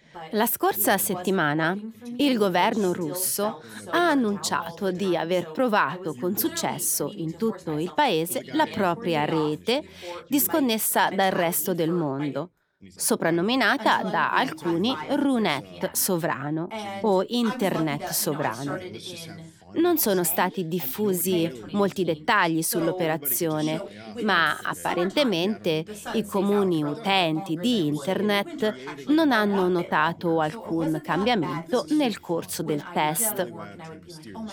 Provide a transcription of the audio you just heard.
La scorsa settimana il governo russo ha annunciato di aver provato con successo in tutto il paese la propria rete disconnessa dal resto del mondo soprannominata da alcuni Runet Sovrano o Internet Sovrano. Non sono stati diffusi molti dettagli sull'operazione, ma apparentemente i comuni utenti di Internet non hanno notato alcun cambiamento nel corso del test.